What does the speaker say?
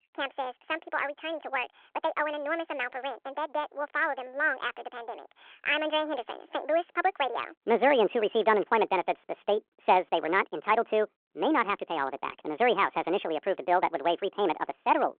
Camp says some people are returning to work, but they owe an enormous amount for rent, and that debt will follow them long after the pandemic. I'm Andrea Henderson, St. Louis Public Radio. Missourians who received unemployment benefits, the state Says they were not entitled to, may not have to pay all of it back. The Missouri House has initially approved a bill that would waive repayment of the federal